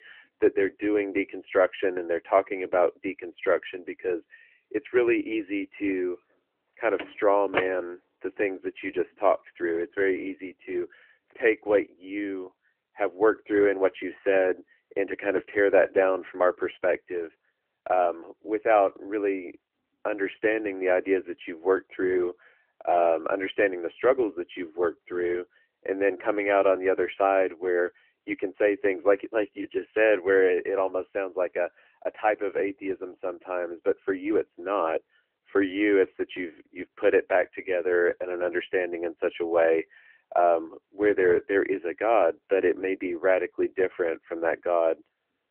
that they're doing deconstruction and they're talking about deconstruction because it's really easy to kind of straw man the things that you just talked through. It's very easy to take what you have worked through and what you've said and to kind of tear that down from our perspective um, without really understanding the ideas that you've worked through, um, understanding the struggles that you've worked through, and then coming out on the other side where you can say things like like you just said, where it, it almost sounds like a, a type of atheism sometimes, but for you it's not for you it's that you've you've put it back together and an understanding in such a way um, where there there is a god but it may be radically different from that god